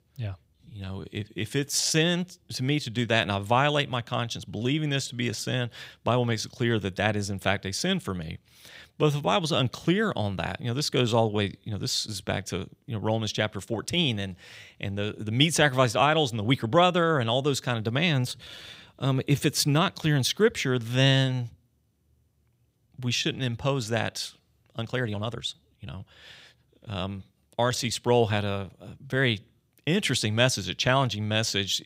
Yeah you know if, if it's sin to me to do that and i violate my conscience believing this to be a sin bible makes it clear that that is in fact a sin for me but if the bible's unclear on that you know this goes all the way you know this is back to you know romans chapter 14 and and the, the meat sacrificed to idols and the weaker brother and all those kind of demands um, if it's not clear in scripture then we shouldn't impose that unclarity on others you know um, rc sproul had a, a very interesting message a challenging message